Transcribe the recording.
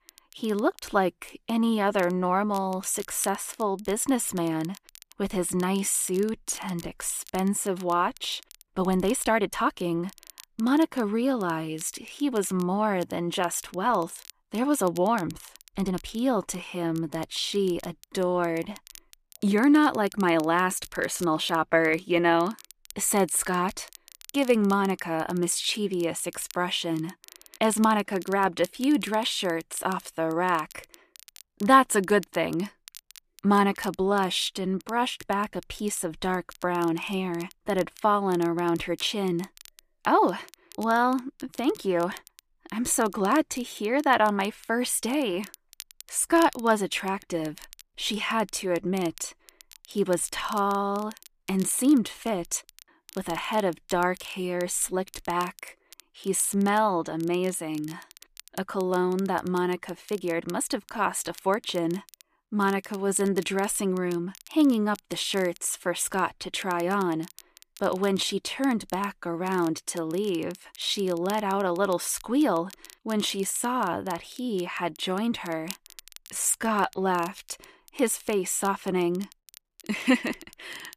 he looked like any other normal, successful businessman. With his nice suit and expensive watch, but when they started talking, Monica realized he was more than just wealth. There was a warmth and an appeal to him that she adored. You're not like my last personal shopper, you know, said Scott, giving Monica a mischievous expression as Monica grabbed a few dress shirts off the rack. That's a good thing. Monica blushed and brushed back a piece of dark brown hair that had fallen around her chin. Oh, well, thank you. I'm so glad to hear that on my first day. Scott was attractive, she had to admit. He was tall and seemed fit, with a head of dark hair slicked back. He smelled amazing. A cologne that Monica figured must have cost a fortune. Monica was in the dressing room, hanging up the shirts for Scott to try on. But when she turned back around to leave, she let out a little squeal when she saw that he had joined her. Scott laughed, his face softening.